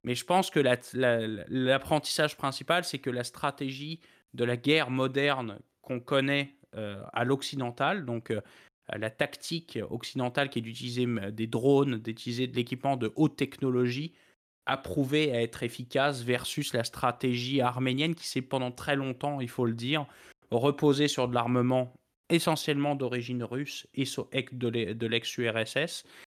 Mais je pense que la, la, l'apprentissage principal, c'est que la stratégie de la guerre moderne qu'on connaît euh, à l'occidental, donc. Euh, la tactique occidentale qui est d'utiliser des drones, d'utiliser de l'équipement de haute technologie a à prouvé à être efficace versus la stratégie arménienne qui s'est pendant très longtemps, il faut le dire, reposée sur de l'armement essentiellement d'origine russe et de l'ex-URSS